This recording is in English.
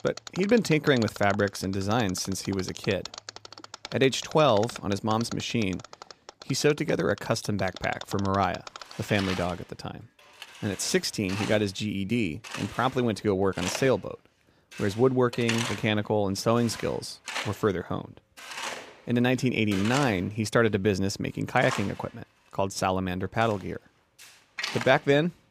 but he'd been tinkering with fabrics and designs since he was a kid. At age 12, on his mom's machine, he sewed together a custom backpack for Mariah, the family dog at the time. And at 16, he got his GED and promptly went to go work on a sailboat, where his woodworking, mechanical, and sewing skills were further honed. And in 1989, he started a business making kayaking equipment called salamander paddle gear. But back then, in